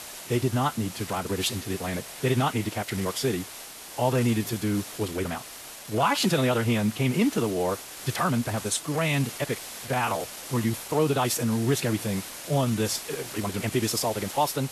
They did not need to drive the British into the Atlantic. They did not need to capture New York City. All they needed to do was wait them out. Washington, on the other hand, came into the war determined to have this grand, epic battle where you throw the dice and risk everything on this. He wanted to do an amphibious assault against Boston,